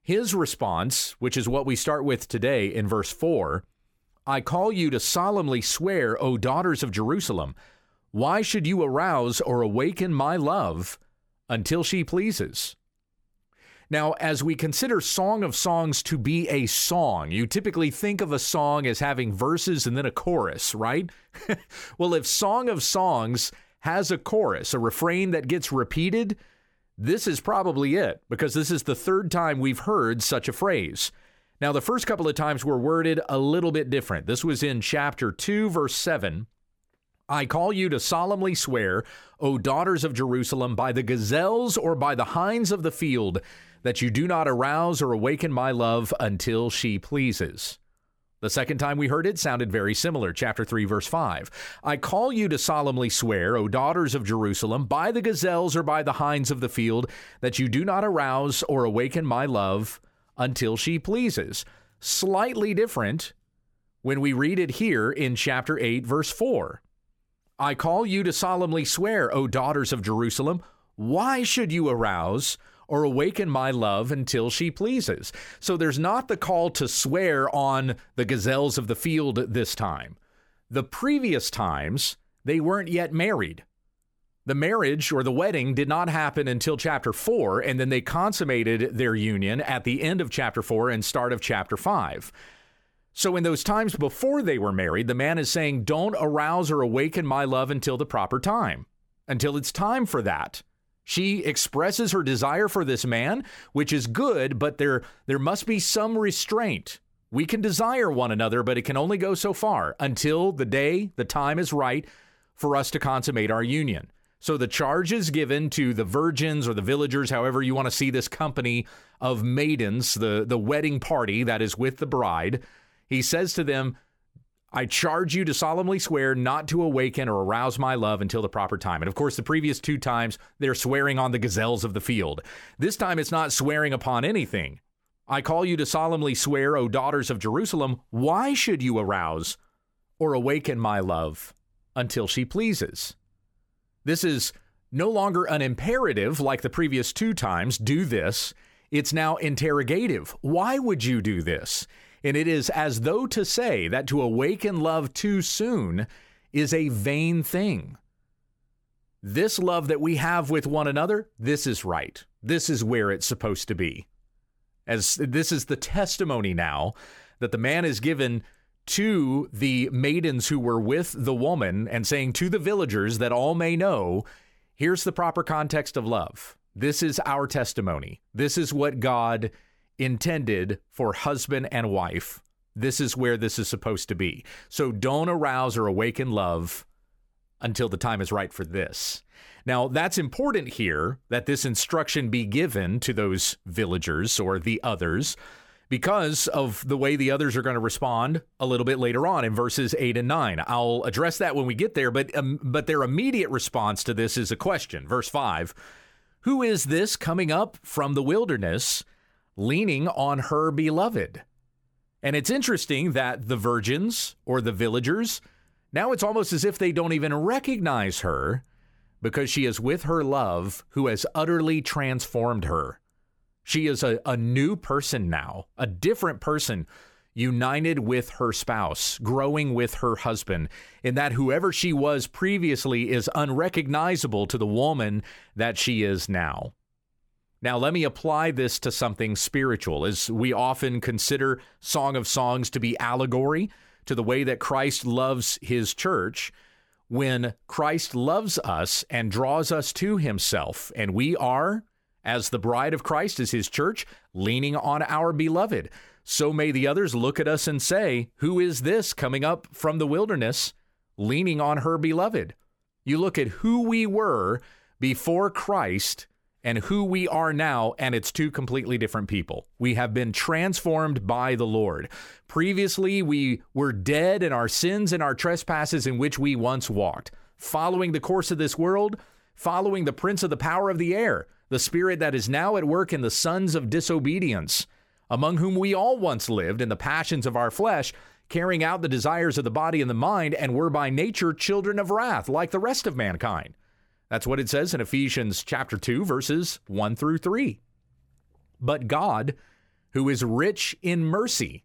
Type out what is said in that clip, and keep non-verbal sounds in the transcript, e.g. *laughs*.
His response, which is what we start with today in verse 4 I call you to solemnly swear, O daughters of Jerusalem, why should you arouse or awaken my love until she pleases? Now, as we consider Song of Songs to be a song, you typically think of a song as having verses and then a chorus, right? *laughs* well, if Song of Songs has a chorus, a refrain that gets repeated, this is probably it, because this is the third time we've heard such a phrase. Now, the first couple of times were worded a little bit different. This was in chapter 2, verse 7. I call you to solemnly swear, O daughters of Jerusalem, by the gazelles or by the hinds of the field, that you do not arouse or awaken my love until she pleases. The second time we heard it sounded very similar. Chapter 3, verse 5. I call you to solemnly swear, O daughters of Jerusalem, by the gazelles or by the hinds of the field, that you do not arouse or awaken my love until she pleases. Slightly different when we read it here in chapter 8, verse 4. I call you to solemnly swear, O daughters of Jerusalem, why should you arouse or awaken my love until she pleases? So there's not the call to swear on the gazelles of the field this time. The previous times, they weren't yet married. The marriage or the wedding did not happen until chapter 4, and then they consummated their union at the end of chapter 4 and start of chapter 5. So in those times before they were married, the man is saying, Don't arouse or awaken my love until the proper time. Until it's time for that. She expresses her desire for this man, which is good, but there there must be some restraint. We can desire one another, but it can only go so far until the day, the time is right for us to consummate our union. So the charge is given to the virgins or the villagers, however you want to see this company of maidens, the, the wedding party that is with the bride. He says to them, I charge you to solemnly swear not to awaken or arouse my love until the proper time. And of course, the previous two times, they're swearing on the gazelles of the field. This time, it's not swearing upon anything. I call you to solemnly swear, O daughters of Jerusalem, why should you arouse or awaken my love until she pleases? This is no longer an imperative like the previous two times, do this. It's now interrogative. Why would you do this? and it is as though to say that to awaken love too soon is a vain thing this love that we have with one another this is right this is where it's supposed to be as this is the testimony now that the man is given to the maidens who were with the woman and saying to the villagers that all may know here's the proper context of love this is our testimony this is what god intended for husband and wife this is where this is supposed to be so don't arouse or awaken love until the time is right for this now that's important here that this instruction be given to those villagers or the others because of the way the others are going to respond a little bit later on in verses 8 and 9 i'll address that when we get there but um, but their immediate response to this is a question verse 5 who is this coming up from the wilderness Leaning on her beloved. And it's interesting that the virgins or the villagers, now it's almost as if they don't even recognize her because she is with her love who has utterly transformed her. She is a, a new person now, a different person, united with her spouse, growing with her husband, in that whoever she was previously is unrecognizable to the woman that she is now. Now, let me apply this to something spiritual. As we often consider Song of Songs to be allegory to the way that Christ loves his church, when Christ loves us and draws us to himself, and we are, as the bride of Christ is his church, leaning on our beloved. So may the others look at us and say, Who is this coming up from the wilderness, leaning on her beloved? You look at who we were before Christ. And who we are now, and it's two completely different people. We have been transformed by the Lord. Previously, we were dead in our sins and our trespasses in which we once walked, following the course of this world, following the prince of the power of the air, the spirit that is now at work in the sons of disobedience, among whom we all once lived in the passions of our flesh, carrying out the desires of the body and the mind, and were by nature children of wrath, like the rest of mankind. That's what it says in Ephesians chapter 2 verses 1 through 3. But God, who is rich in mercy,